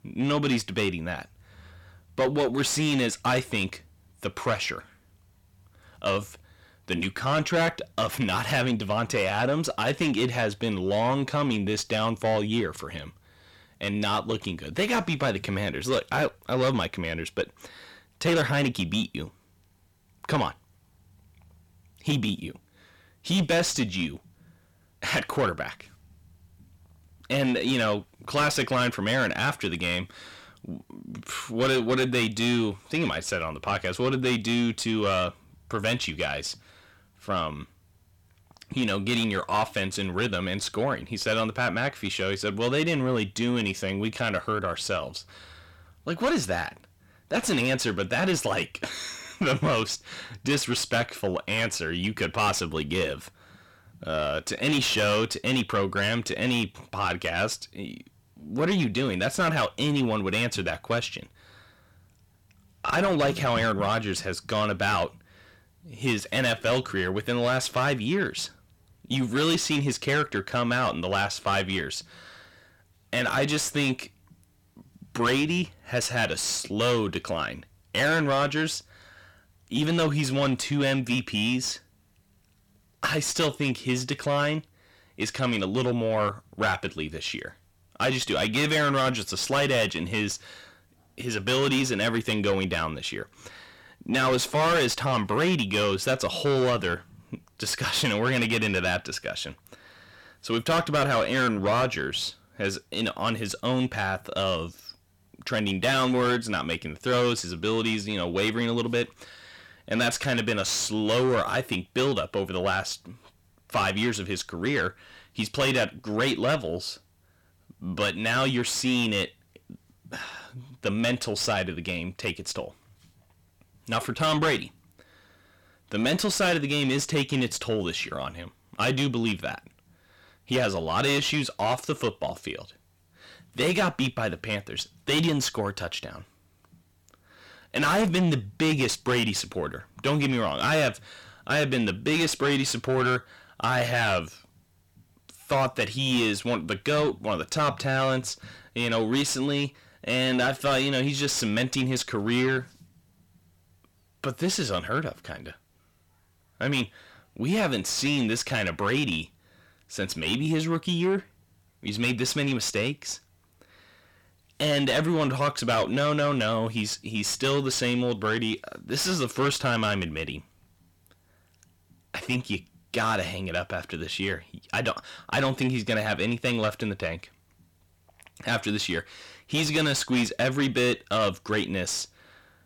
Nobody's debating that. But what we're seeing is, I think, the pressure of the new contract, of not having Devontae Adams. I think it has been long coming this downfall year for him and not looking good. They got beat by the commanders. Look, I, I love my commanders, but Taylor Heineke beat you. Come on. He beat you. He bested you at quarterback. And, you know, classic line from Aaron after the game. What did what did they do? I think he might have said it on the podcast. What did they do to uh, prevent you guys from, you know, getting your offense in rhythm and scoring? He said on the Pat McAfee show. He said, "Well, they didn't really do anything. We kind of hurt ourselves." Like what is that? That's an answer, but that is like the most disrespectful answer you could possibly give uh, to any show, to any program, to any podcast. What are you doing? That's not how anyone would answer that question. I don't like how Aaron Rodgers has gone about his NFL career within the last five years. You've really seen his character come out in the last five years. And I just think Brady has had a slow decline. Aaron Rodgers, even though he's won two MVPs, I still think his decline is coming a little more rapidly this year. I just do I give Aaron Rodgers a slight edge in his his abilities and everything going down this year. Now as far as Tom Brady goes, that's a whole other discussion and we're going to get into that discussion. So we've talked about how Aaron Rodgers has in on his own path of trending downwards, not making the throws, his abilities, you know, wavering a little bit. And that's kind of been a slower I think buildup over the last 5 years of his career. He's played at great levels but now you're seeing it the mental side of the game take its toll now for tom brady the mental side of the game is taking its toll this year on him i do believe that he has a lot of issues off the football field they got beat by the panthers they didn't score a touchdown and i have been the biggest brady supporter don't get me wrong i have i have been the biggest brady supporter i have thought that he is one of the goat one of the top talents you know recently and i thought you know he's just cementing his career but this is unheard of kind of i mean we haven't seen this kind of brady since maybe his rookie year he's made this many mistakes and everyone talks about no no no he's he's still the same old brady this is the first time i'm admitting i think you gotta hang it up after this year I don't I don't think he's gonna have anything left in the tank after this year he's gonna squeeze every bit of greatness